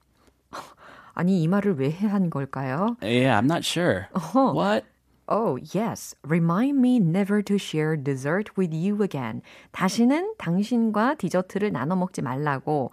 아니 이 말을 왜한 걸까요? Yeah, I'm not sure. what? Oh, yes. Remind me never to share dessert with you again. 다시는 당신과 디저트를 나눠 먹지 말라고